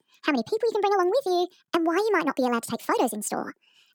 how many people you can bring along with you, and why you might not be allowed to take photos in store.